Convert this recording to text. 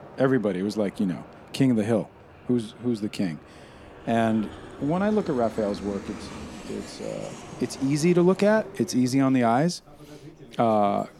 everybody was like you know king of the hill who's who's the king and when i look at raphael's work it's it's, uh, it's easy to look at it's easy on the eyes uh,